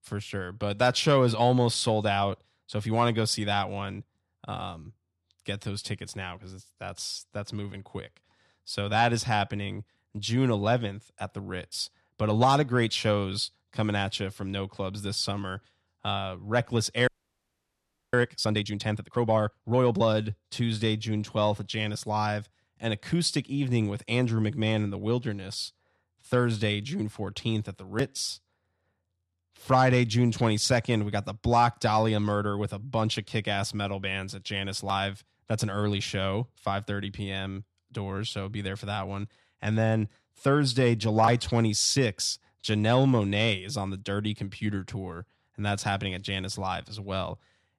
for sure. But that show is almost sold out. So if you want to go see that one, um, get those tickets now because that's that's moving quick. So that is happening June 11th at the Ritz. But a lot of great shows coming at you from No Clubs this summer. Uh, Reckless Eric, Sunday, June 10th at the Crowbar. Royal Blood, Tuesday, June 12th at Janice Live. An Acoustic Evening with Andrew McMahon in the Wilderness thursday june 14th at the ritz friday june 22nd we got the block dahlia murder with a bunch of kick-ass metal bands at janice live that's an early show 5.30 p.m doors so be there for that one and then thursday july 26th janelle monet is on the dirty computer tour and that's happening at janice live as well